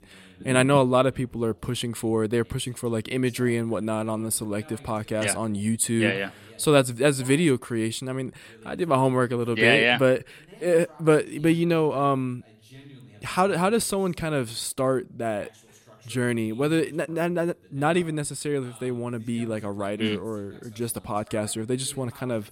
And I know a lot of people are pushing for they're pushing for like imagery and whatnot on the selective podcast yeah. on YouTube. Yeah, yeah. So that's that's video creation. I mean, I did my homework a little yeah, bit, yeah. but but but you know, um how do, how does someone kind of start that journey whether not, not, not even necessarily if they want to be like a writer mm. or, or just a podcaster if they just want to kind of